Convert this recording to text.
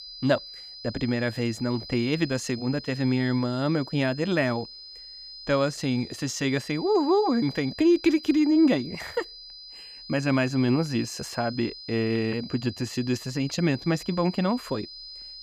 não. Da primeira vez não teve, da segunda teve minha irmã, meu cunhado e Léo. Então, assim, você chega assim, uhul, uh, não tem, tem, tem, tem, tem ninguém. mas é mais ou menos isso, sabe? É, podia ter sido esse sentimento, mas que bom que não foi.